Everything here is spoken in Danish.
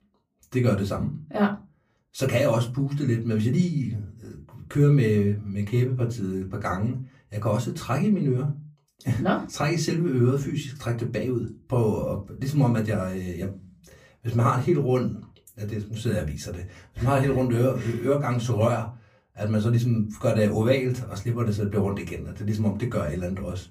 Det gør det samme. Ja. Så kan jeg også puste lidt. Men hvis jeg lige kører med, med kæbepartiet et par gange, jeg kan også trække i mine ører. No. træk i selve øret fysisk, træk det bagud på, ligesom om at jeg øh, ja. hvis man har en helt rund nu ja, sidder jeg viser det hvis man har en helt rundt øre, øregangsrør at man så ligesom gør det ovalt og slipper det så det bliver rundt igen og det er ligesom om det gør et eller andet også